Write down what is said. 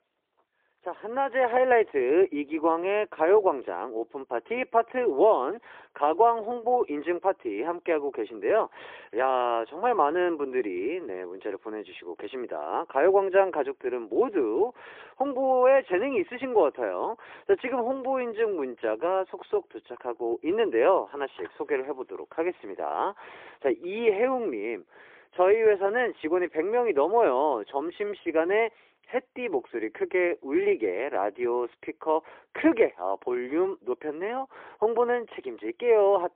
자, 한낮의 하이라이트 이기광의 가요광장 오픈 파티 파트 1 가광 홍보 인증 파티 함께 하고 계신데요. 이야, 정말 많은 분들이 네, 문자를 보내주시고 계십니다. 가요광장 가족들은 모두 홍보에 재능이 있으신 것 같아요. 자, 지금 홍보 인증 문자가 속속 도착하고 있는데요. 하나씩 소개를 해보도록 하겠습니다. 자, 이해웅님. 저희 회사는 직원이 100명이 넘어요. 점심시간에 햇띠 목소리 크게 울리게, 라디오 스피커 크게, 어 아, 볼륨 높였네요. 홍보는 책임질게요.